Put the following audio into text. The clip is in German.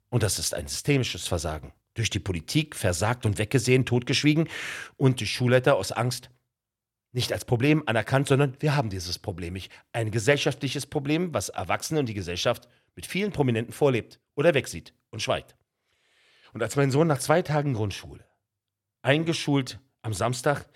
Und das ist ein systemisches Versagen. Durch die Politik versagt und weggesehen, totgeschwiegen und die Schulleiter aus Angst nicht als Problem anerkannt, sondern wir haben dieses Problem nicht. Ein gesellschaftliches Problem, was Erwachsene und die Gesellschaft mit vielen Prominenten vorlebt oder wegsieht und schweigt. Und als mein Sohn nach zwei Tagen Grundschule, eingeschult am Samstag